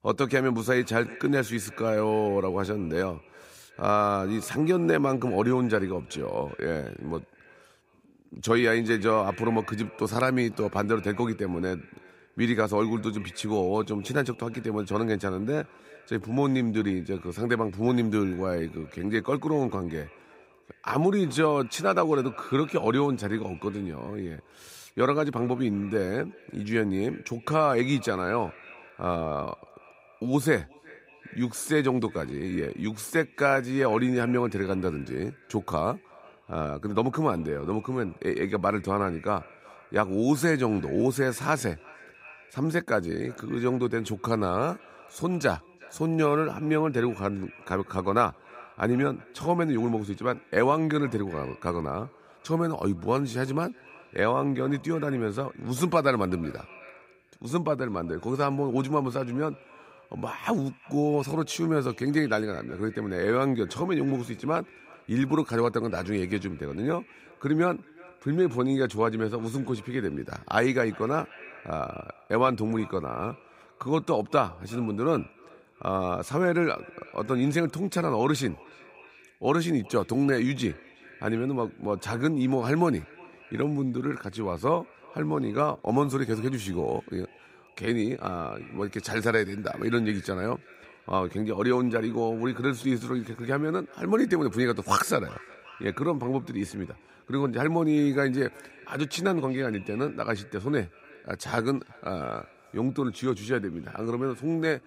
어떻게 하면 무사히 잘 끝낼 수 있을까요라고 하셨는데요. 아, 이 상견례만큼 어려운 자리가 없죠. 예. 뭐저희아 이제 저 앞으로 뭐그집또 사람이 또 반대로 될 거기 때문에 미리 가서 얼굴도 좀 비치고 좀 친한 척도 했기 때문에 저는 괜찮은데 저희 부모님들이 이제 그 상대방 부모님들과의 그 굉장히 껄끄러운 관계. 아무리 저 친하다고 해도 그렇게 어려운 자리가 없거든요. 예. 여러 가지 방법이 있는데 이주현 님 조카 아기 있잖아요. 아, 5세, 6세 정도까지. 예, 6세까지의 어린이 한 명을 데려간다든지 조카. 아, 근데 너무 크면 안 돼요. 너무 크면 애, 애기가 말을 더안 하니까 약 5세 정도, 5세, 4세, 3세까지 그 정도 된 조카나 손자, 손녀를 한 명을 데리고 간, 가, 가거나 아니면 처음에는 욕을 먹을 수 있지만 애완견을 데리고 가, 가거나 처음에는 어이 뭐 하는 시 하지만 애완견이 뛰어다니면서 웃음바다를 만듭니다. 웃음바다를 만들 거기서 한번 오줌 한번 싸 주면 막 웃고 서로 치우면서 굉장히 난리가 납니다. 그렇기 때문에 애완견, 처음엔 욕먹을 수 있지만, 일부러 가져왔던 건 나중에 얘기해주면 되거든요. 그러면, 분명히 분위기가 좋아지면서 웃음꽃이 피게 됩니다. 아이가 있거나, 아, 애완 동물이 있거나, 그것도 없다 하시는 분들은, 아, 사회를, 어떤 인생을 통찰한 어르신, 어르신 있죠. 동네 유지, 아니면 막 뭐, 작은 이모 할머니, 이런 분들을 같이 와서, 할머니가 어머니 소리 계속 해주시고, 괜히 아~ 뭐~ 이렇게 잘 살아야 된다 뭐~ 이런 얘기 있잖아요 어~ 굉장히 어려운 자리고 우리 그럴 수 있을수록 이렇게 그렇게 하면은 할머니 때문에 분위기가 또확 살아요 예 그런 방법들이 있습니다 그리고 이제 할머니가 이제 아주 친한 관계가 아닐 때는 나가실 때 손에 작은 아~ 용돈을 쥐어주셔야 됩니다 안 아, 그러면은 속내